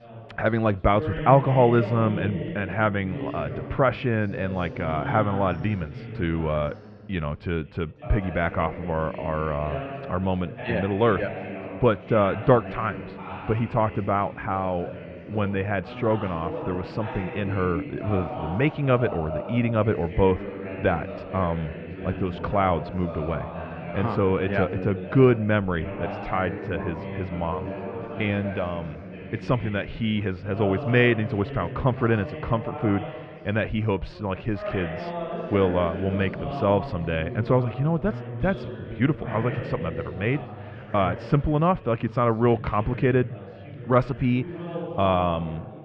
having like bouts with alcoholism and, and having uh, depression and like uh, having a lot of demons to uh, you know to, to piggyback off of our, our, uh, our moment yeah. in middle Earth yeah. but uh, dark times, but he talked about how when they had Stroganoff, there was something in her whether the making of it or the eating of it or both that um, like those clouds moved away and uh-huh. so it's, yeah. a, it's a good memory that's tied to his, his mom. And um, it's something that he has, has always made, and he's always found comfort in. It's a comfort food, and that he hopes you know, like his kids will, uh, will make themselves someday. And so I was like, you know what, that's, that's beautiful. I was like, it's something I've never made. Uh, it's simple enough; like, it's not a real complicated recipe. Um,